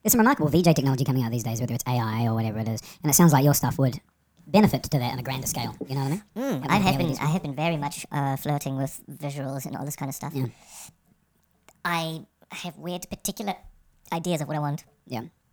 There's some remarkable VJ technology coming out these days, whether it's AI or whatever it is. And it sounds like your stuff would benefit to that on a grander scale. You know what I mean? Mm. I have been sport. I have been very much uh, flirting with visuals and all this kind of stuff. Yeah. I have weird particular ideas of what I want.